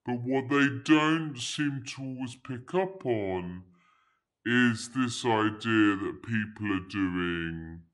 But what they don't seem to always pick up on is this idea that people are doing